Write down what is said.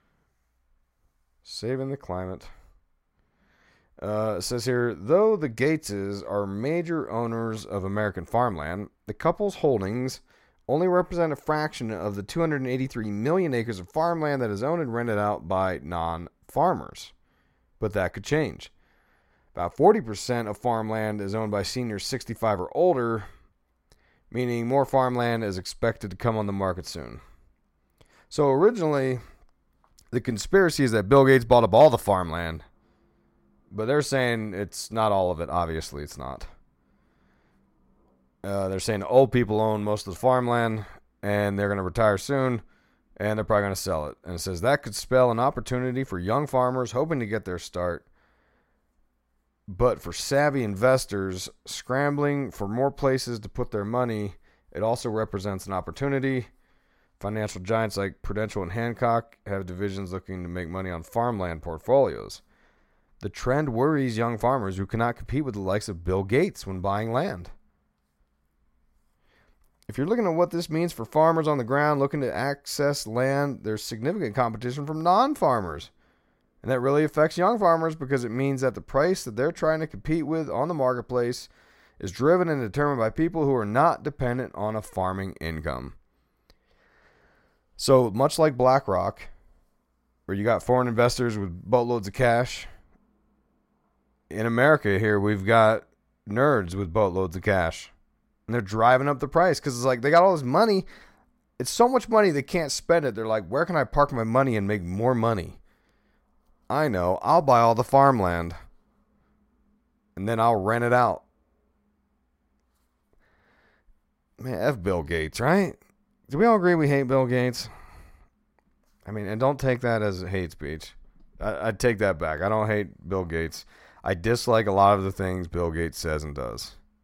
saving the climate uh, says here though the gateses are major owners of american farmland the couple's holdings only represent a fraction of the 283 million acres of farmland that is owned and rented out by non-farmers but that could change. About 40% of farmland is owned by seniors 65 or older, meaning more farmland is expected to come on the market soon. So, originally, the conspiracy is that Bill Gates bought up all the farmland, but they're saying it's not all of it. Obviously, it's not. Uh, they're saying old people own most of the farmland and they're going to retire soon and they're probably going to sell it. And it says that could spell an opportunity for young farmers hoping to get their start. But for savvy investors scrambling for more places to put their money, it also represents an opportunity. Financial giants like Prudential and Hancock have divisions looking to make money on farmland portfolios. The trend worries young farmers who cannot compete with the likes of Bill Gates when buying land. If you're looking at what this means for farmers on the ground looking to access land, there's significant competition from non farmers. And that really affects young farmers because it means that the price that they're trying to compete with on the marketplace is driven and determined by people who are not dependent on a farming income. So much like BlackRock, where you got foreign investors with boatloads of cash, in America here we've got nerds with boatloads of cash. And they're driving up the price because it's like they got all this money. It's so much money they can't spend it. They're like, where can I park my money and make more money? I know. I'll buy all the farmland, and then I'll rent it out. Man, f Bill Gates, right? Do we all agree we hate Bill Gates? I mean, and don't take that as a hate speech. I, I take that back. I don't hate Bill Gates. I dislike a lot of the things Bill Gates says and does.